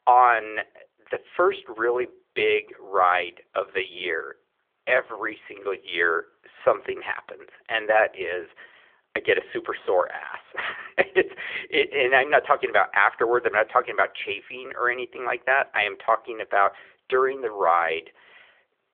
on the first really big ride of the year, Every single year, something happens, and that is I get a super sore ass. it's, it, and I'm not talking about afterwards, I'm not talking about chafing or anything like that. I am talking about during the ride,